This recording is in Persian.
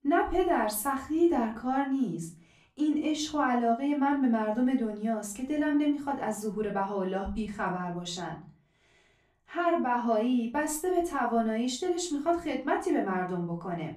نه پدر سختی در کار نیست این عشق و علاقه من به مردم دنیاست که دلم نمیخواد از ظهور بها الله بی خبر باشن هر بهایی بسته به تواناییش دلش میخواد خدمتی به مردم بکنه